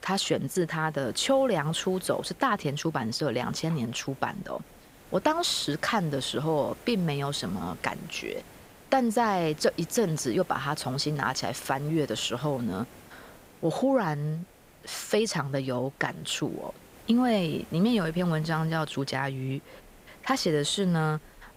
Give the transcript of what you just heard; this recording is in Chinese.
它选自他的《秋凉出走》，是大田出版社两千年出版的、哦。我当时看的时候并没有什么感觉，但在这一阵子又把它重新拿起来翻阅的时候呢，我忽然非常的有感触哦，因为里面有一篇文章叫《竹荚鱼》，他写的是呢。